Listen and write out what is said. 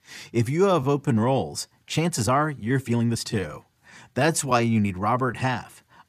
If you have open roles, Chances are you're feeling this too. That's why you need Robert Half.